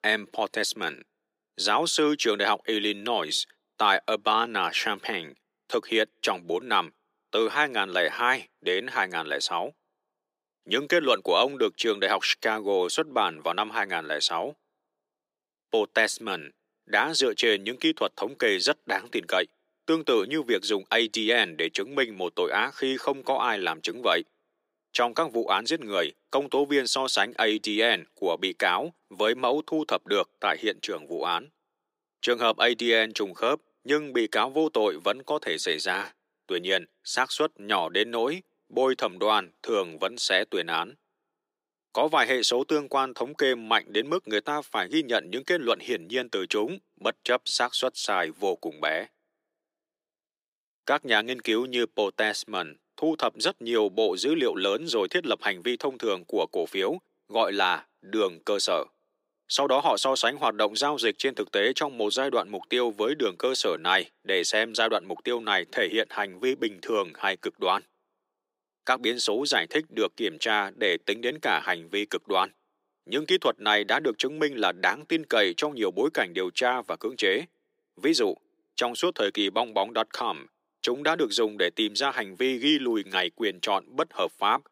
M. Potashman, giáo sư trường đại học Illinois tại Urbana-Champaign, thực hiện trong 4 năm, từ 2002 đến 2006. Những kết luận của ông được trường đại học Chicago xuất bản vào năm 2006. Potashman đã dựa trên những kỹ thuật thống kê rất đáng tin cậy, tương tự như việc dùng ADN để chứng minh một tội ác khi không có ai làm chứng vậy. Trong các vụ án giết người, công tố viên so sánh ADN của bị cáo với mẫu thu thập được tại hiện trường vụ án. Trường hợp ADN trùng khớp nhưng bị cáo vô tội vẫn có thể xảy ra. Tuy nhiên, xác suất nhỏ đến nỗi, bôi thẩm đoàn thường vẫn sẽ tuyên án có vài hệ số tương quan thống kê mạnh đến mức người ta phải ghi nhận những kết luận hiển nhiên từ chúng bất chấp xác suất sai vô cùng bé các nhà nghiên cứu như potesman thu thập rất nhiều bộ dữ liệu lớn rồi thiết lập hành vi thông thường của cổ phiếu gọi là đường cơ sở sau đó họ so sánh hoạt động giao dịch trên thực tế trong một giai đoạn mục tiêu với đường cơ sở này để xem giai đoạn mục tiêu này thể hiện hành vi bình thường hay cực đoan các biến số giải thích được kiểm tra để tính đến cả hành vi cực đoan. Những kỹ thuật này đã được chứng minh là đáng tin cậy trong nhiều bối cảnh điều tra và cưỡng chế. Ví dụ, trong suốt thời kỳ bong bóng .com, chúng đã được dùng để tìm ra hành vi ghi lùi ngày quyền chọn bất hợp pháp